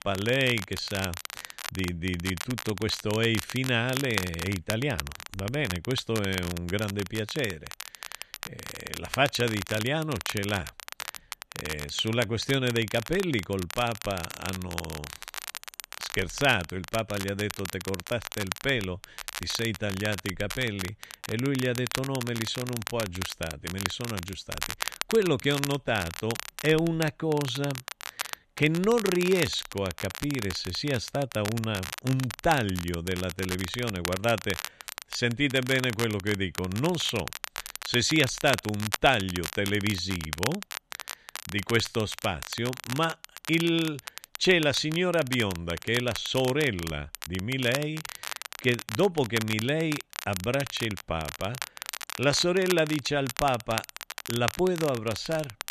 Palae, che sa di, di, di tutto questo e finale, è italiano. Va bene, questo è un grande piacere. Eh, la faccia di italiano ce l'ha. Eh, sulla questione dei capelli col Papa hanno scherzato il papa gli ha detto te cortaste il pelo ti sei tagliati i capelli e lui gli ha detto no me li sono un po' aggiustati me li sono aggiustati quello che ho notato è una cosa che non riesco a capire se sia stata una, un taglio della televisione guardate sentite bene quello che dico non so se sia stato un taglio televisivo di questo spazio ma il c'è la signora bionda che è la sorella di Milei che dopo che Milei abbraccia il Papa, la sorella dice al Papa, la puedo abbracciare?